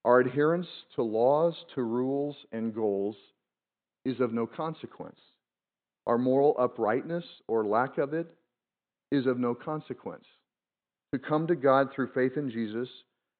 Our adherence to laws, to rules, and goals is of no consequence. Our moral uprightness or lack of it is of no consequence. To come to God through faith in Jesus